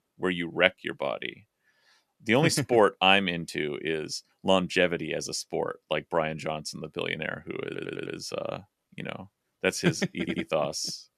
where you wreck your body the only sport i'm into is longevity as a sport like brian johnson the billionaire who is uh you know that's his ethos